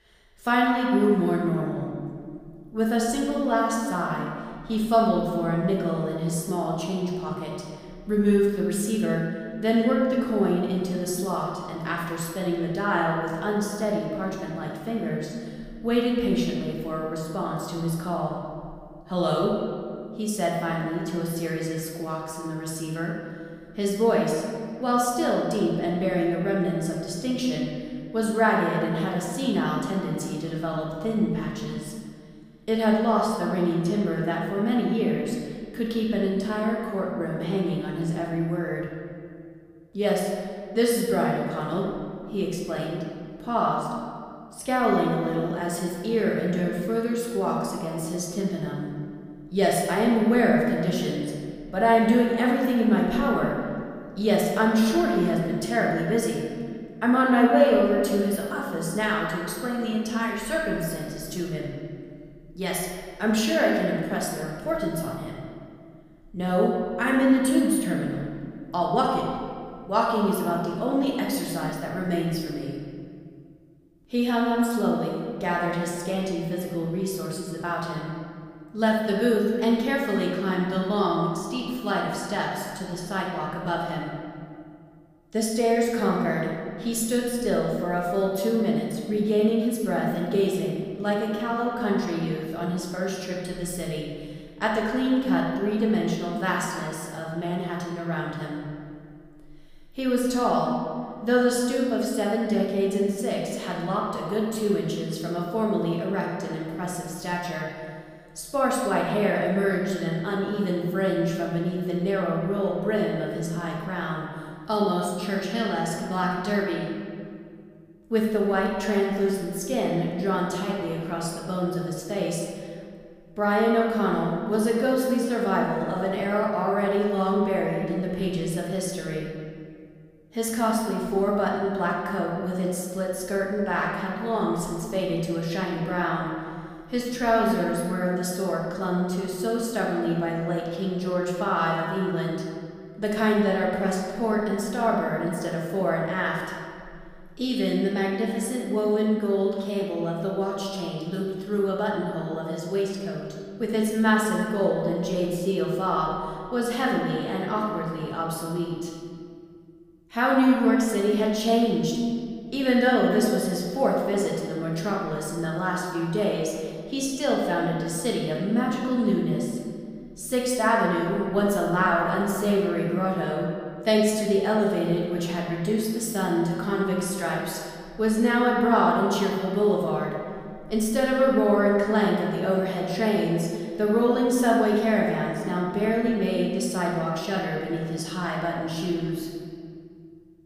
grew more normal. With a single last sigh, he fumbled for a nickel in his small change pocket, removed the receiver, then worked the coin into the slot and, after spinning the dial with unsteady, parchment like fingers, waited patiently for a response to his call. "Hello!" he said finally to a series of squawks in the receiver. His voice, while still deep and bearing the remnants of distinction, was ragged and had a senile tendency to develop thin patches. It had lost the ringing timber that, for many years, could keep an entire courtroom hanging on his every word. Yes, this is Brian O'Connell. He explained, paused, scowling a little as his ear endured further squawks against his tympanum. Yes, I am aware of conditions, but I am doing everything in my power. Yes, I'm sure he has been terribly busy. I'm on my way over to his office now to explain the entire circumstances to him. Yes, I'm sure I can impress their importance on him. No, I'm in the tubes terminal. I'll walk it. Walking is about the only exercise that remains for me. He hung up slowly, gathered his scanty physical resources about him, left the booth and carefully climbed the long, steep flight of steps to the sidewalk above him. The stairs conquered. He stood still for a full two minutes, regaining his breath and gazing, like a callow country youth on his first trip to the city, at the clean cut three dimensional vastness of Manhattan around him. He was tall, though the stoop of seven decades and six had lopped a good two inches from a formerly erect and impressive stature. Sparse white hair emerged in an uneven fringe from beneath the narrow roll brim of his high crown. Almost Churchill-esque black derby, with the white, translucent skin drawn tightly across the bones of his face, Brian O'Connell was a ghostly survival of an era already long buried in the pages of history. His costly four-button black coat, with its split skirt and back, had long since faded to a shiny brown. His trousers were of the sort clung to so stubbornly by the late King George V of England the kind that are pressed port and starboard instead of fore and aft. Even the magnificent woven gold cable of the watch chain looped through a buttonhole of his waistcoat, with its massive gold and jade seal fob, was heavily and awkwardly obsolete. How New York City had changed! Even though this was his fourth visit to the metropolis in the last few days, he still found a city of magical newness— Sixth Avenue, once a loud, unsavory grotto, thanks to the elevated which had reduced the sun to convict stripes, was now a broad and cheerful boulevard. Instead of a roar and clank of the overhead trains, the rolling subway caravans now barely made the sidewalk shudder beneath his high button shoes.